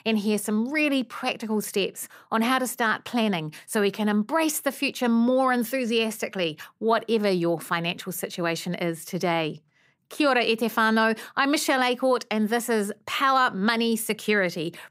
and hear some really practical steps on how to start planning so we can embrace the future more enthusiastically, whatever you. Your financial situation is today. Kia ora e te I'm Michelle Aycourt and this is Power Money Security,